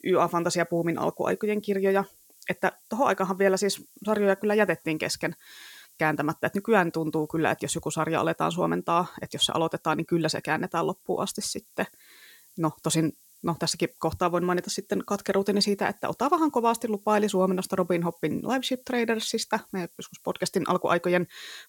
ya fantasia puumin alkuaikojen kirjoja. Että aikaanhan aikahan vielä siis sarjoja kyllä jätettiin kesken kääntämättä. Että nykyään tuntuu kyllä, että jos joku sarja aletaan suomentaa, että jos se aloitetaan, niin kyllä se käännetään loppuun asti sitten. No, tosin no tässäkin kohtaa voin mainita sitten katkeruuteni siitä, että ota vähän kovasti lupaili Suomenosta Robin Hoppin Liveship Tradersista. Me podcastin alkuaikojen